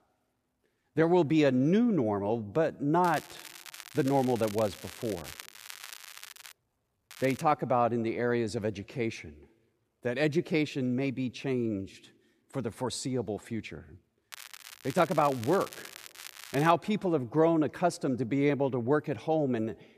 There will be a new normal, but not the normal that was before. They talk about in the areas of education, that education may be changed for the foreseeable future. They talk about work and how people have grown accustomed to be able to work at home and,